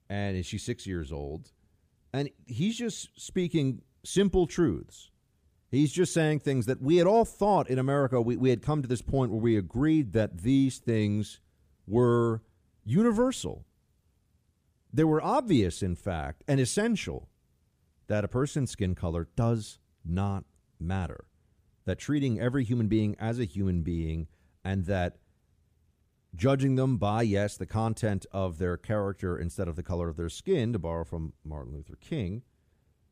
and she's six years old and he's just speaking simple truths he's just saying things that we had all thought in america we, we had come to this point where we agreed that these things were universal they were obvious in fact and essential that a person's skin color does not matter that treating every human being as a human being and that judging them by yes the content of their character instead of the color of their skin to borrow from Martin Luther King